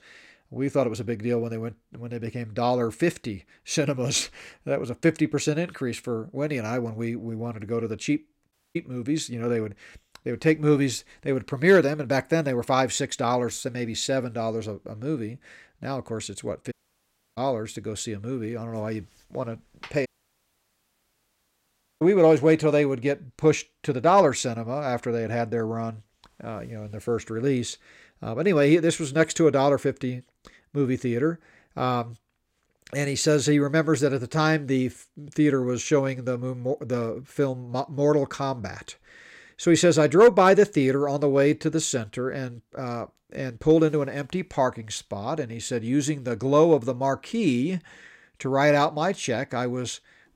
We thought it was a big deal when they went when they became $1.50 cinemas. That was a 50% increase for Wendy and I when we, we wanted to go to the cheap cheap movies. You know, they would they would take movies, they would premiere them, and back then they were $5, $6, maybe $7 a, a movie. Now, of course, it's, what, $20 to go see a movie. I don't know why you want to pay we would always wait till they would get pushed to the dollar cinema after they had had their run, uh, you know, in their first release. Uh, but anyway, he, this was next to a $1.50 movie theater. Um, and he says he remembers that at the time the f- theater was showing the mo- the film mo- mortal kombat. so he says i drove by the theater on the way to the center and, uh, and pulled into an empty parking spot. and he said using the glow of the marquee to write out my check, i was